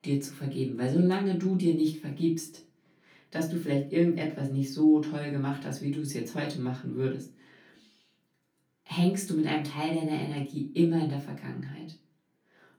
dir zu vergeben, weil solange du dir nicht vergibst, dass du vielleicht irgendetwas nicht so toll gemacht hast, wie du es jetzt heute machen würdest, hängst du mit einem Teil deiner Energie immer in der Vergangenheit.